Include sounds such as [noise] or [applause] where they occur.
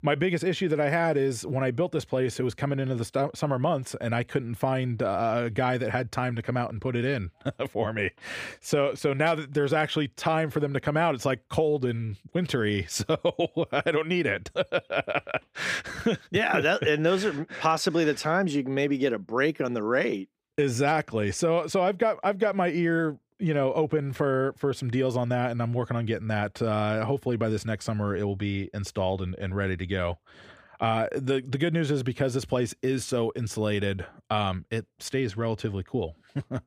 My biggest issue that I had is when I built this place, it was coming into the st- summer months and I couldn't find uh, a guy that had time to come out and put it in [laughs] for me. So, so now that there's actually time for them to come out, it's like cold and wintry. So [laughs] I don't need it. [laughs] yeah. That, and those are possibly the times you can maybe get a break on the rate. Exactly. So, so I've got, I've got my ear you know open for for some deals on that and i'm working on getting that uh, hopefully by this next summer it will be installed and, and ready to go uh the the good news is because this place is so insulated um it stays relatively cool